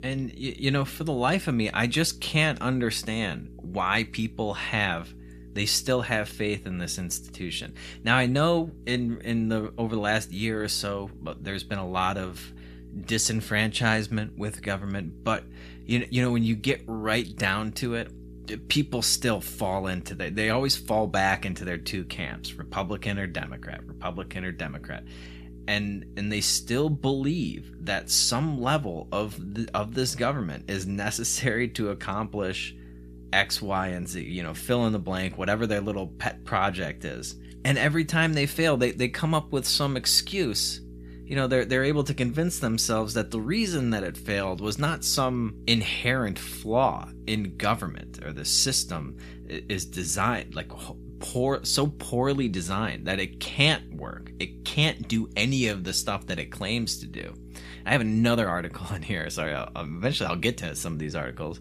And you, you know, for the life of me, I just can't understand why people have. They still have faith in this institution. Now I know in in the over the last year or so, there's been a lot of disenfranchisement with government. But you know, you know when you get right down to it, people still fall into they they always fall back into their two camps, Republican or Democrat, Republican or Democrat, and and they still believe that some level of the, of this government is necessary to accomplish. X, Y, and Z, you know, fill in the blank, whatever their little pet project is. And every time they fail, they, they come up with some excuse. You know, they're, they're able to convince themselves that the reason that it failed was not some inherent flaw in government or the system it is designed like poor, so poorly designed that it can't work. It can't do any of the stuff that it claims to do i have another article in here sorry I'll, eventually i'll get to some of these articles